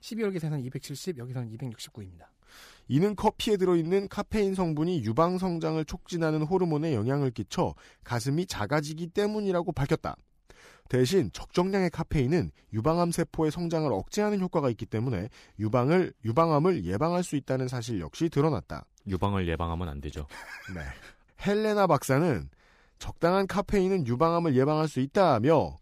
12월기세는 270 여기서는 269입니다. 이는 커피에 들어있는 카페인 성분이 유방 성장을 촉진하는 호르몬에 영향을 끼쳐 가슴이 작아지기 때문이라고 밝혔다. 대신 적정량의 카페인은 유방암 세포의 성장을 억제하는 효과가 있기 때문에 유방을, 유방암을 예방할 수 있다는 사실 역시 드러났다. 유방을 예방하면 안 되죠. 네. 헬레나 박사는 적당한 카페인은 유방암을 예방할 수 있다 하며